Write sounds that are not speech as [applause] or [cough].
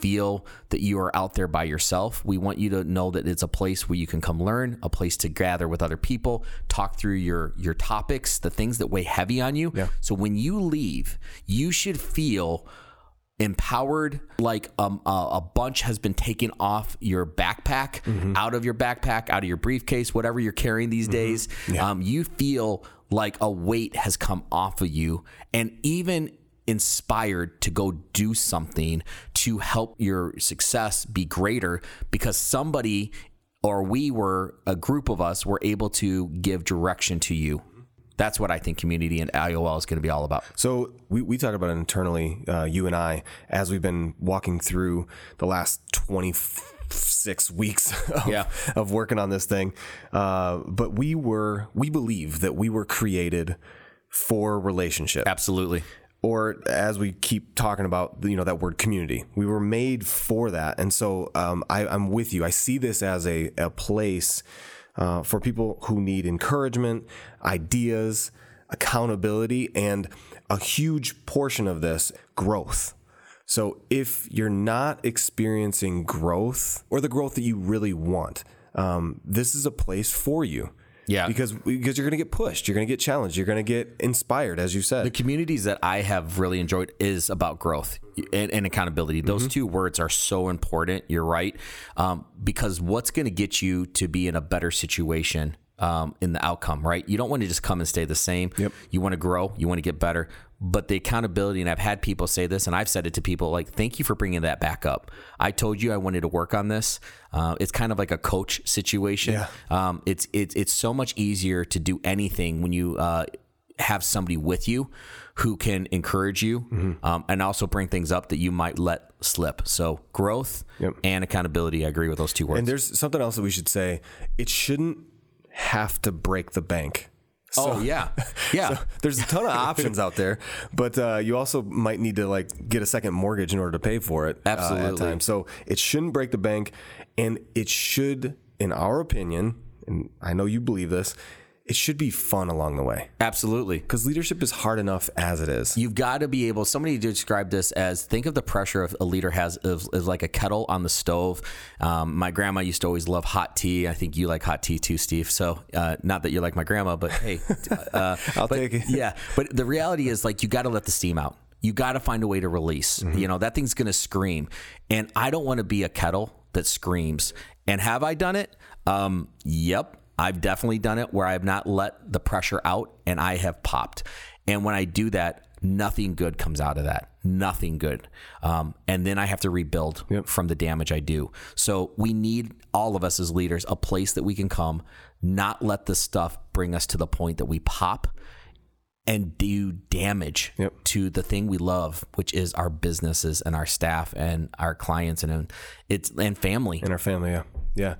feel that you are out there by yourself. We want you to know that it's a place where you can come learn, a place to gather with other people, talk through your your topics, the things that weigh heavy on you. Yeah. so when you leave, you should feel, Empowered, like um, uh, a bunch has been taken off your backpack, mm-hmm. out of your backpack, out of your briefcase, whatever you're carrying these mm-hmm. days. Yeah. Um, you feel like a weight has come off of you, and even inspired to go do something to help your success be greater because somebody or we were a group of us were able to give direction to you. That's what I think community and IOL is going to be all about. So we, we talk about it internally, uh, you and I, as we've been walking through the last 26 weeks of, yeah. of working on this thing. Uh, but we were, we believe that we were created for relationship. Absolutely. Or as we keep talking about, you know, that word community, we were made for that. And so um, I, I'm with you. I see this as a, a place uh, for people who need encouragement. Ideas, accountability, and a huge portion of this growth. So, if you're not experiencing growth or the growth that you really want, um, this is a place for you. Yeah, because because you're gonna get pushed, you're gonna get challenged, you're gonna get inspired, as you said. The communities that I have really enjoyed is about growth and, and accountability. Those mm-hmm. two words are so important. You're right, um, because what's gonna get you to be in a better situation? Um, in the outcome, right? You don't want to just come and stay the same. Yep. You want to grow. You want to get better. But the accountability, and I've had people say this, and I've said it to people like, "Thank you for bringing that back up." I told you I wanted to work on this. Uh, it's kind of like a coach situation. Yeah. Um, it's it's it's so much easier to do anything when you uh, have somebody with you who can encourage you mm-hmm. um, and also bring things up that you might let slip. So growth yep. and accountability. I agree with those two words. And there's something else that we should say. It shouldn't have to break the bank. So, oh yeah. Yeah. So there's a ton of options out there. [laughs] but uh you also might need to like get a second mortgage in order to pay for it. Absolutely. Uh, at time. So it shouldn't break the bank. And it should, in our opinion, and I know you believe this, it should be fun along the way. Absolutely. Because leadership is hard enough as it is. You've got to be able somebody described this as think of the pressure of a leader has is like a kettle on the stove. Um, my grandma used to always love hot tea. I think you like hot tea too, Steve. So, uh, not that you're like my grandma, but hey, uh, [laughs] I'll but, take it. [laughs] yeah, but the reality is, like, you got to let the steam out. You got to find a way to release. Mm-hmm. You know that thing's gonna scream, and I don't want to be a kettle that screams. And have I done it? Um, yep, I've definitely done it where I've not let the pressure out, and I have popped. And when I do that, nothing good comes out of that. Nothing good. Um, and then I have to rebuild yep. from the damage I do. So we need all of us as leaders a place that we can come, not let the stuff bring us to the point that we pop and do damage yep. to the thing we love, which is our businesses and our staff and our clients and, and it's and family. And our family, yeah. Yeah.